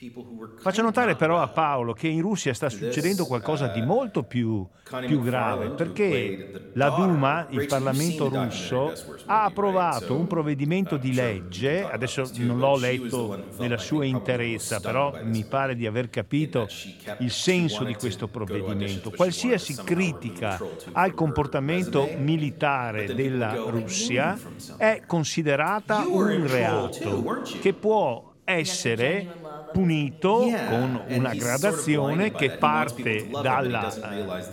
Faccio notare però a Paolo che in Russia sta succedendo qualcosa di molto più, più grave, perché la Duma, il Parlamento russo, ha approvato un provvedimento di legge, adesso non l'ho letto nella sua interezza, però mi pare di aver capito il senso di questo provvedimento, qualsiasi critica al comportamento militare della Russia è considerata un reato che può essere punito con una gradazione che parte dalla, eh,